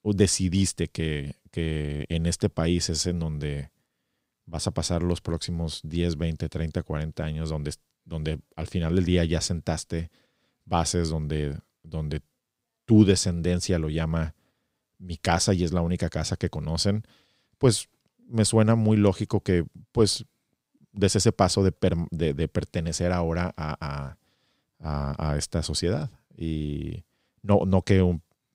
decidiste que, que en este país es en donde vas a pasar los próximos 10, 20, 30, 40 años donde, donde al final del día ya sentaste bases, donde, donde tu descendencia lo llama mi casa y es la única casa que conocen, pues me suena muy lógico que pues des ese paso de, per, de, de pertenecer ahora a, a, a, a esta sociedad. Y no, no que un